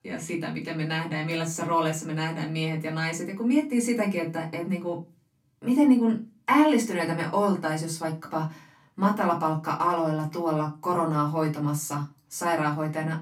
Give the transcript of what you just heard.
ja sitä, miten me nähdään ja millaisessa rooleissa me nähdään miehet ja naiset. Ja kun miettii sitäkin, että, että niin kuin, miten niin kuin ällistyneitä me oltaisiin, jos vaikka matalapalkka-aloilla tuolla koronaa hoitamassa sairaanhoitajana